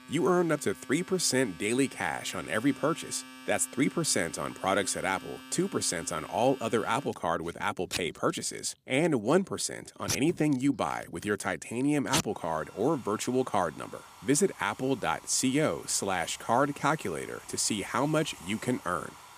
You earn up to 3% daily cash on every purchase. That's 3% on products at Apple, 2% on all other Apple Card with Apple Pay purchases, and 1% on anything you buy with your titanium Apple Card or virtual card number. Visit apple.co slash card calculator to see how much you can earn.